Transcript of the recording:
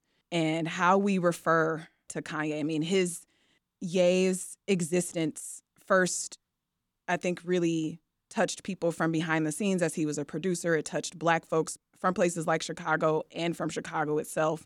and how we refer to Kanye. I mean, his Ye's existence first, I think, really touched people from behind the scenes as he was a producer. It touched Black folks from places like Chicago and from Chicago itself.